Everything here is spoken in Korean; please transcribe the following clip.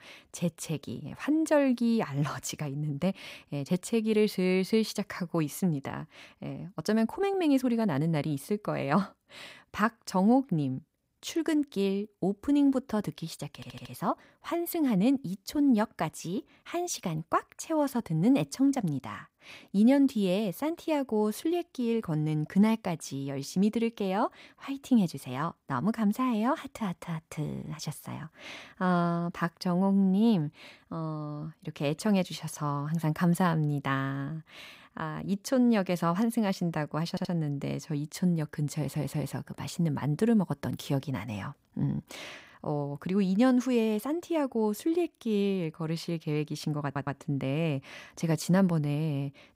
재채기 환절기 알러지가 있는데 예, 재채기를 슬슬 시작하고 있습니다. 예, 어쩌면 코 맹맹이 소리가 나는 날이 있을 거예요. 박정옥 님 출근길 오프닝부터 듣기 시작해서 환승하는 이촌역까지 1 시간 꽉 채워서 듣는 애청자입니다. 2년 뒤에 산티아고 순례길 걷는 그날까지 열심히 들을게요. 화이팅 해주세요. 너무 감사해요. 하트 하트 하트, 하트 하셨어요. 어, 박정옥님 어, 이렇게 애청해 주셔서 항상 감사합니다. 아, 이촌역에서 환승하신다고 하셨는데 저 이촌역 근처에서 그 맛있는 만두를 먹었던 기억이 나네요. 음. 어 그리고 2년 후에 산티아고 순례길 걸으실 계획이신 것 같은데 제가 지난번에